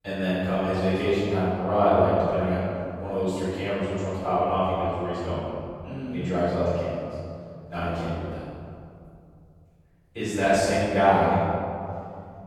and then come his vacation time in the rut like depending on one of those three cameras which one's popping off he knows where he's going mm-hmm. and he drives out to kansas now he can't do that is that same guy